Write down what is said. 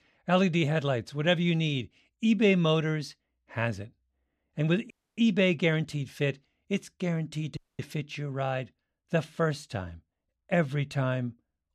LED headlights, whatever you need, eBay Motors has it. And with eBay Guaranteed Fit, it's guaranteed to fit your ride the first time, every time,